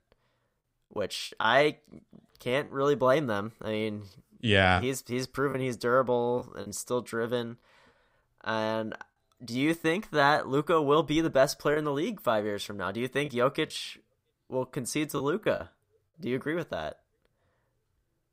which I can't really blame them. I mean. Yeah. He's he's proven he's durable and still driven. And do you think that Luca will be the best player in the league five years from now? Do you think Jokic will concede to Luka? Do you agree with that?